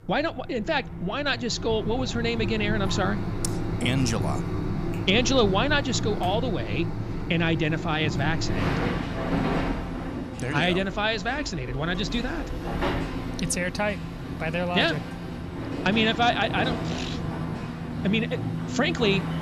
why not in fact why not just go what was her name again aaron i'm sorry angela angela why not just go all the way and identify as vaccinated I identify go. as vaccinated. Why not just do that? It's airtight by their logic. Yeah. I mean, if I, I, I don't, I mean, frankly,